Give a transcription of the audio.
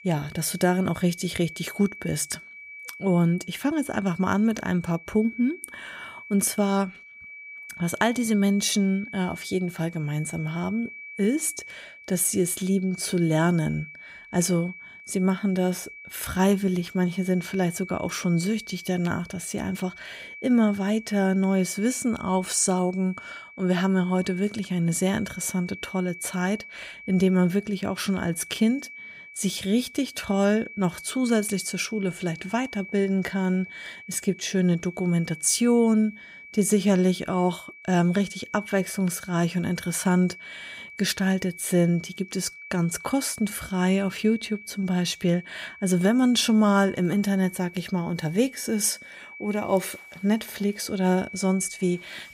ja, dass du darin auch richtig, richtig gut bist. Und ich fange jetzt einfach mal an mit ein paar Punkten. Und zwar, was all diese Menschen äh, auf jeden Fall gemeinsam haben ist, dass sie es lieben zu lernen. Also sie machen das freiwillig, manche sind vielleicht sogar auch schon süchtig danach, dass sie einfach immer weiter neues Wissen aufsaugen. Und wir haben ja heute wirklich eine sehr interessante, tolle Zeit, in der man wirklich auch schon als Kind sich richtig toll noch zusätzlich zur Schule vielleicht weiterbilden kann. Es gibt schöne Dokumentationen die sicherlich auch ähm, richtig abwechslungsreich und interessant gestaltet sind, die gibt es ganz kostenfrei auf YouTube zum Beispiel. Also wenn man schon mal im Internet, sag ich mal, unterwegs ist oder auf Netflix oder sonst wie,